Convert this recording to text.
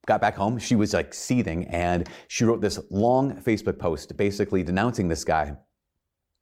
got back home. She was like seething, and she wrote this long Facebook post, basically denouncing this guy.